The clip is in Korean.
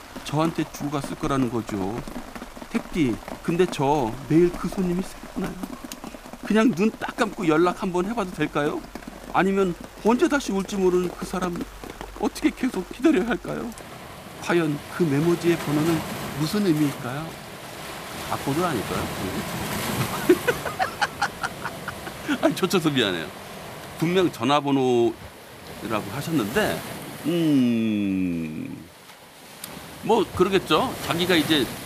저한테 주고 갔을 거라는 거죠. 택디, 근데 저 매일 그 손님이 생각나요. 그냥 눈딱 감고 연락 한번 해봐도 될까요? 아니면 언제 다시 올지 모르는 그 사람 어떻게 계속 기다려야 할까요? 과연 그 메모지의 번호는 무슨 의미일까요? 바코드 아닐까요? 그거? 아니, 좋죠. 미안해요. 분명 전화번호라고 하셨는데, 음, 뭐, 그러겠죠. 자기가 이제